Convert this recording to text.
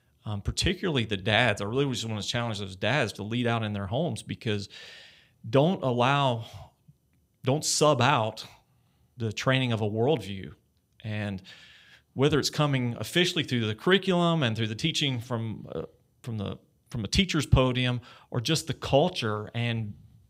Um, particularly the dads, I really just want to challenge those dads to lead out in their homes because don't allow, don't sub out the training of a worldview. And whether it's coming officially through the curriculum and through the teaching from, uh, from, the, from a teacher's podium or just the culture and,